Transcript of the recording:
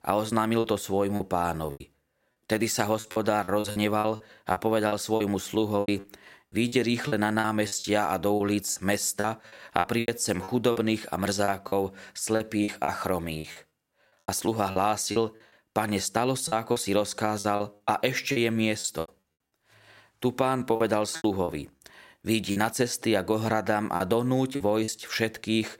a oznámil to svojmu pánovi. Tedy sa hospodár rozhneval a povedal svojmu sluhovi, Výjde rýchle na námestia a do ulic mesta a prived sem chudobných a mrzákov, slepých a chromých. A sluha hlásil, Pane, stalo sa, ako si rozkázal, a ešte je miesto. Tu pán povedal sluhovi, Vidi na cesty a gohradám a donúť vojsť všetkých,